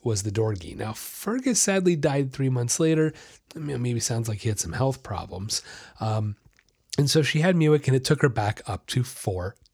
was the dorgi. Now, Fergus sadly died three months later. Maybe sounds like he had some health problems. Um, and so she had Muick, and it took her back up to four